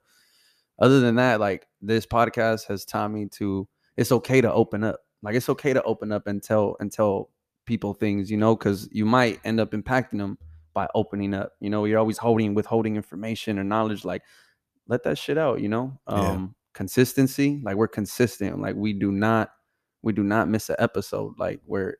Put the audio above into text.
other than that, like this podcast has taught me to it's okay to open up. Like it's okay to open up and tell and tell people things, you know, because you might end up impacting them. By opening up, you know you're always holding withholding information or knowledge. Like, let that shit out, you know. um yeah. Consistency, like we're consistent. Like we do not, we do not miss an episode. Like we're